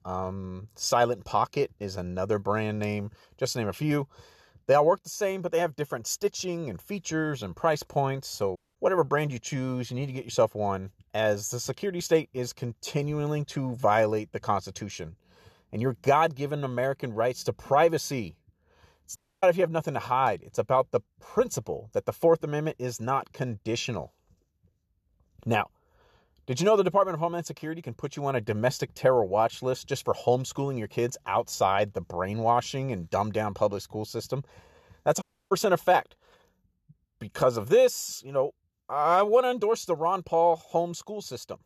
Um, Silent Pocket is another brand name, just to name a few. They all work the same, but they have different stitching and features and price points. So, whatever brand you choose, you need to get yourself one. As the security state is continually to violate the Constitution and your God given American rights to privacy, it's about if you have nothing to hide, it's about the principle that the Fourth Amendment is not conditional now. Did you know the Department of Homeland Security can put you on a domestic terror watch list just for homeschooling your kids outside the brainwashing and dumbed-down public school system? That's 100% a fact. Because of this, you know, I want to endorse the Ron Paul Homeschool System.